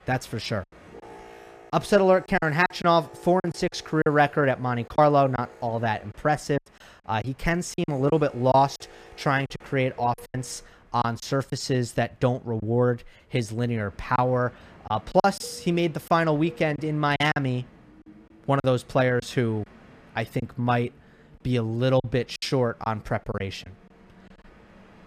that's for sure upset alert karen Hatchinov, four and six career record at monte carlo not all that impressive uh, he can seem a little bit lost trying to create offense on surfaces that don't reward his linear power uh, plus he made the final weekend in miami one of those players who i think might be a little bit short on preparation